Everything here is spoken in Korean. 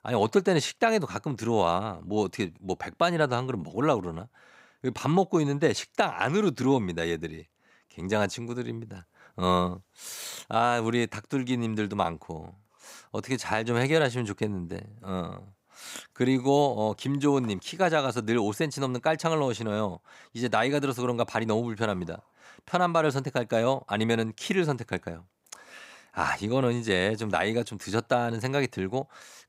아니, 어떨 때는 식당에도 가끔 들어와. 뭐, 어떻게, 뭐, 백반이라도 한 그릇 먹으려고 그러나? 밥 먹고 있는데 식당 안으로 들어옵니다, 얘들이. 굉장한 친구들입니다. 어. 아, 우리 닭둘기님들도 많고. 어떻게 잘좀 해결하시면 좋겠는데. 어. 그리고, 어, 김조우님. 키가 작아서 늘 5cm 넘는 깔창을 넣으시나요? 이제 나이가 들어서 그런가 발이 너무 불편합니다. 편한 발을 선택할까요? 아니면은 키를 선택할까요? 아, 이거는 이제 좀 나이가 좀 드셨다는 생각이 들고,